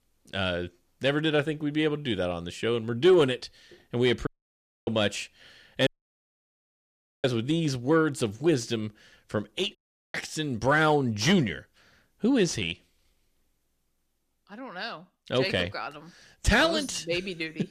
uh, never did i think we'd be able to do that on the show and we're doing it and we appreciate much and guys with these words of wisdom from Jackson Brown Jr. Who is he? I don't know. Okay, Jacob got him. talent, baby duty.